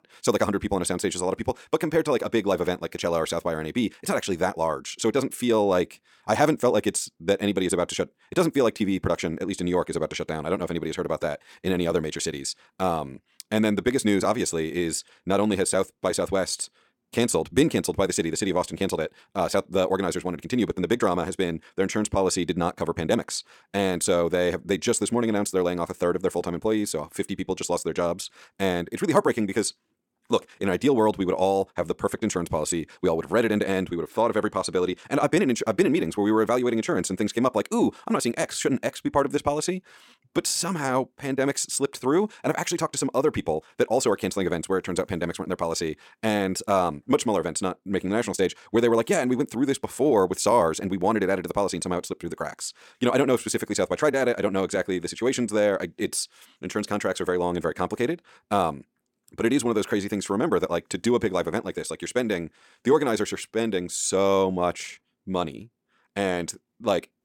So like a hundred people on a soundstage is a lot of people, but compared to like a big live event like Coachella or South by or NAB, it's not actually that large. So it doesn't feel like I haven't felt like it's that anybody is about to shut. It doesn't feel like TV production, at least in New York is about to shut down. I don't know if anybody has heard about that in any other major cities. Um, and then the biggest news, obviously, is not only has South by Southwest canceled, been canceled by the city, the city of Austin canceled it. Uh, South, the organizers wanted to continue, but then the big drama has been their insurance policy did not cover pandemics, and so they have they just this morning announced they're laying off a third of their full time employees. So fifty people just lost their jobs, and it's really heartbreaking because. Look, in an ideal world, we would all have the perfect insurance policy. We all would have read it end to end. We would have thought of every possibility. And I've been in insu- I've been in meetings where we were evaluating insurance, and things came up like, "Ooh, I'm not seeing X. Shouldn't X be part of this policy?" But somehow, pandemics slipped through. And I've actually talked to some other people that also are canceling events where it turns out pandemics weren't in their policy. And um, much smaller events, not making the national stage, where they were like, "Yeah," and we went through this before with SARS, and we wanted it added to the policy, and somehow it slipped through the cracks. You know, I don't know if specifically South by tried data. I don't know exactly the situations there. I it's insurance contracts are very long and very complicated, um, but it is one of those crazy things to remember that like to do a big live event like this, like you're spending, the organizers are spending so much. Money and like